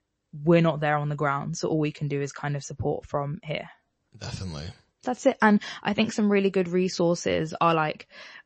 we're not there on the ground. So all we can do is kind of support from here. Definitely. That's it. And I think some really good resources are like